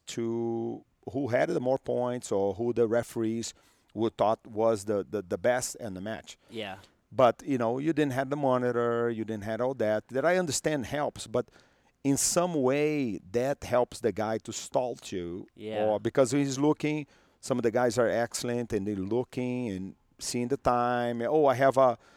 to who had the more points or who the referees would thought was the, the, the best in the match. Yeah. But you know, you didn't have the monitor, you didn't have all that. That I understand helps, but in some way that helps the guy to stall you, or because he's looking. Some of the guys are excellent, and they're looking and seeing the time. Oh, I have a,